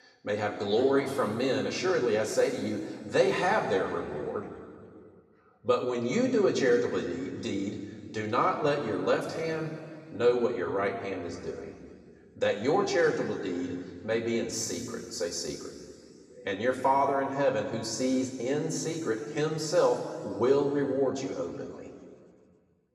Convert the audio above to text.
may have glory from men. Assuredly I say to you, they have their reward. But when you do a charitable de- deed, do not let your left hand know what your right hand is doing that your charitable deed may be in secret say secret Amen. and your father in heaven who sees in secret himself will reward you openly